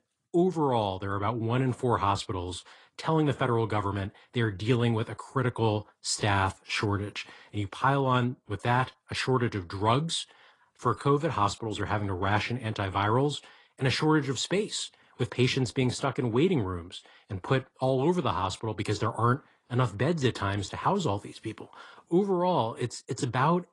overall, there are about one in four hospitals telling the federal government they're dealing with a critical staff shortage. And you pile on with that a shortage of drugs for covid hospitals are having to ration antivirals and a shortage of space with patients being stuck in waiting rooms and put all over the hospital because there aren't enough beds at times to house all these people overall it's it's about